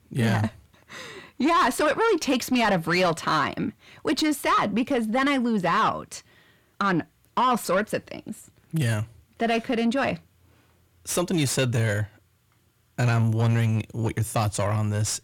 Yeah. yeah. Yeah, so it really takes me out of real time, which is sad because then I lose out on all sorts of things. Yeah. That I could enjoy. Something you said there and I'm wondering what your thoughts are on this